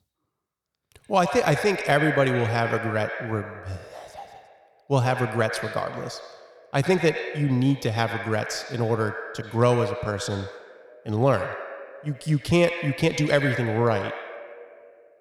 Well, I think I think everybody will have regret re- will have regrets regardless. I think that you need to have regrets in order to grow as a person and learn. You you can't you can't do everything right